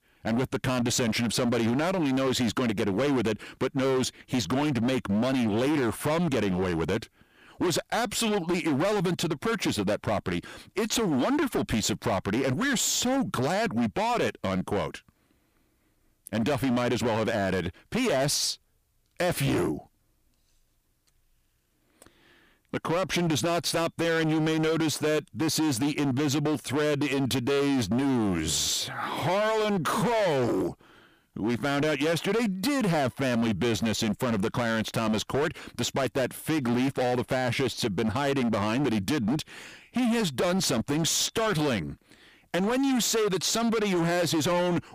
and with the condescension of somebody who not only knows he's going to get away with it, but knows he's going to make money later from getting away with it was absolutely irrelevant to the purchase of that property it's a wonderful piece of property and we're so glad we bought it unquote. and duffy might as well have added ps fu the corruption does not stop there and you may notice that this is the invisible thread in today's news harlan crowe we found out yesterday did have family business in front of the clarence thomas court despite that fig leaf all the fascists have been hiding behind that he didn't he has done something startling and when you say that somebody who has his own